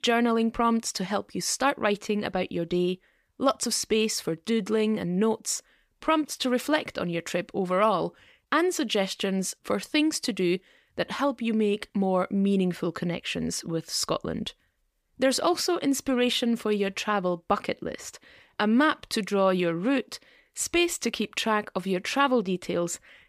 journaling prompts to help you start writing about your day. Lots of space for doodling and notes, prompts to reflect on your trip overall, and suggestions for things to do that help you make more meaningful connections with Scotland. There's also inspiration for your travel bucket list, a map to draw your route, space to keep track of your travel details,